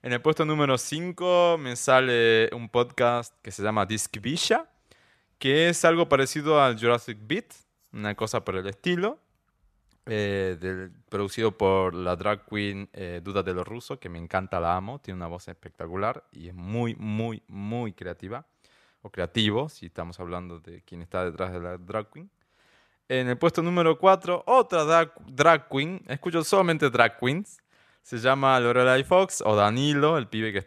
En el puesto número 5, me sale un podcast que se llama Disc Villa, que es algo parecido al Jurassic Beat, una cosa por el estilo, eh, del, producido por la drag queen eh, Duda de los Rusos, que me encanta, la amo, tiene una voz espectacular y es muy, muy, muy creativa, o creativo, si estamos hablando de quien está detrás de la drag queen. En el puesto número 4, otra drag, drag queen, escucho solamente drag queens. Se llama Lorelai Fox, o Danilo, el pibe que